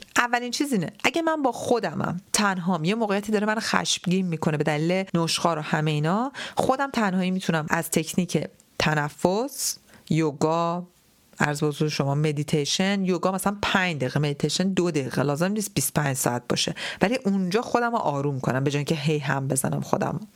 اولین چیز اینه اگه من با خودمم تنها یه موقعیتی داره من خشمگین میکنه به دلیل نشخوار و همه اینا خودم تنهایی میتونم از تکنیک تنفس یوگا عرض بزرگ شما مدیتیشن یوگا مثلا پنج دقیقه مدیتیشن دو دقیقه لازم نیست 25 ساعت باشه ولی اونجا خودم رو آروم کنم به جای که هی هم بزنم خودم